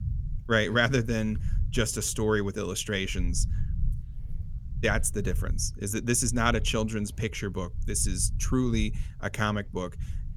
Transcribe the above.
right? Rather than just a story with illustrations. That's the difference. Is that this is not a children's picture book. This is truly a comic book,